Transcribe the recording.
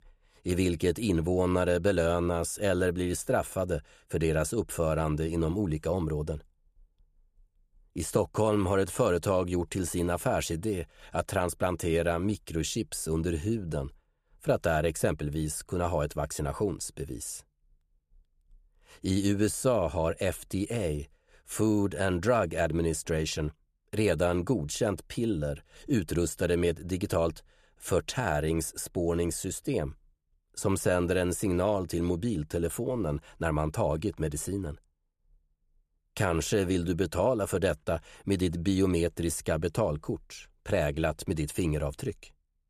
i vilket invånare belönas eller blir straffade för deras uppförande inom olika områden. I Stockholm har ett företag gjort till sin affärsidé att transplantera mikrochips under huden för att där exempelvis kunna ha ett vaccinationsbevis. I USA har FDA, Food and Drug Administration, redan godkänt piller utrustade med digitalt förtäringsspårningssystem som sänder en signal till mobiltelefonen när man tagit medicinen. Kanske vill du betala för detta med ditt biometriska betalkort präglat med ditt fingeravtryck.